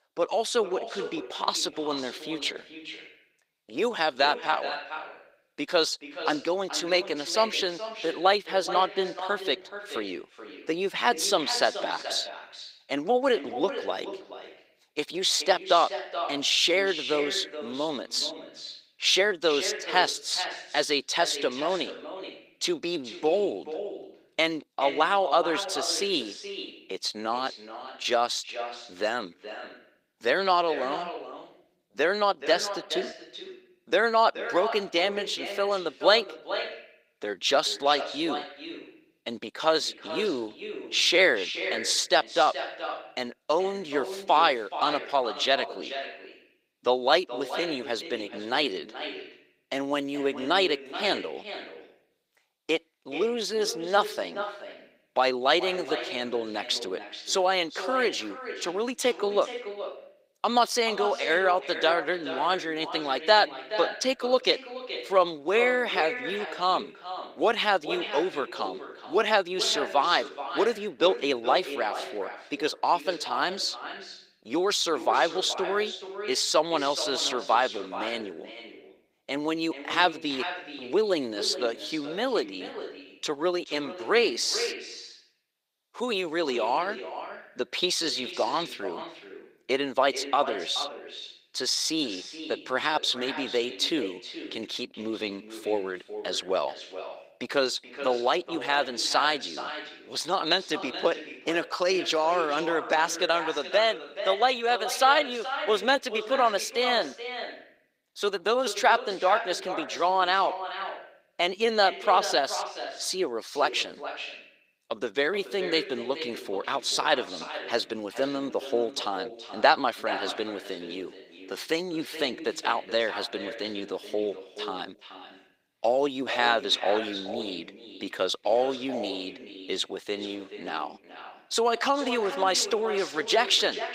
but also what could be possible in their future. You have that power because I'm going to make an assumption that life has not been perfect for you, that you've had some setbacks. And what would it look like if you stepped up and shared those moments? Shared those tests as a testimony to be bold and allow others to see it's not just them. They're not alone. They're not destitute. They're not broken, damaged, and fill in the blank. They're just like you. And because you shared and stepped up and owned your fire unapologetically. The light within you has been ignited. And when you ignite a candle, it loses nothing by lighting the candle next to it. So I encourage you to really take a look. I'm not saying go air out the dirty laundry or anything like that, but take a look at from where have you come? What have you overcome? What have you survived? What have you built a life raft for? Because oftentimes, your survival story. Is someone else's survival manual. And when you have the willingness, the humility to really embrace who you really are, the pieces you've gone through, it invites others to see that perhaps maybe they too can keep moving forward as well. Because the light you have inside you. Was not meant to be put in a clay jar or under a basket under the bed. The light you have inside you was meant to be put on a stand so that those trapped in darkness can be drawn out and in that process see a reflection of the very thing they've been looking for outside of them has been within them the whole time. And that, my friend, has been within you. The thing you think that's out there has been within you the whole time. All you have is all you need because all you need. Is within you now. So I come to you with my story of rejection